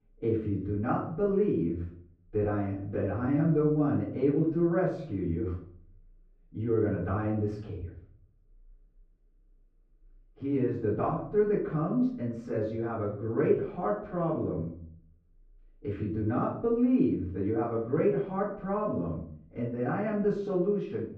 If you do not believe that I, that I am the one able to rescue you, you are going to die in this cave. He is the doctor that comes and says, You have a great heart problem. If you do not believe that you have a great heart problem and that I am the solution,